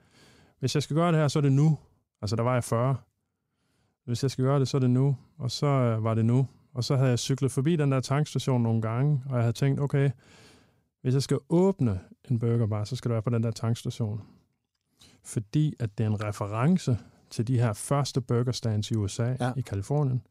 hvis jeg skal gøre det her, så er det nu. Altså, der var jeg 40. Hvis jeg skal gøre det, så er det nu, og så var det nu. Og så havde jeg cyklet forbi den der tankstation nogle gange, og jeg havde tænkt, okay, hvis jeg skal åbne en burgerbar, så skal det være på den der tankstation. Fordi at det er en reference til de her første burgerstands i USA, ja. i Kalifornien,